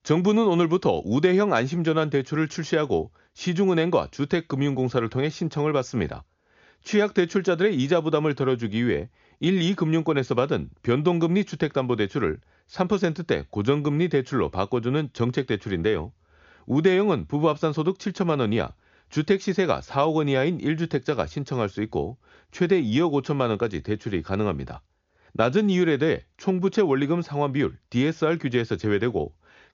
정부는 오늘부터 우대형 안심전환 대출을 출시하고 시중은행과 주택금융공사를 통해 신청을 받습니다. 취약대출자들의 이자부담을 덜어주기 위해 1,2금융권에서 받은 변동금리 주택담보대출을 3%대 고정금리 대출로 바꿔주는 정책대출인데요. 우대형은 부부합산소득 7천만원 이하 주택시세가 4억원 이하인 1주택자가 신청할 수 있고 최대 2억5천만원까지 대출이 가능합니다. 낮은 이율에 대해 총부채 원리금 상환비율 dsr 규제에서 제외되고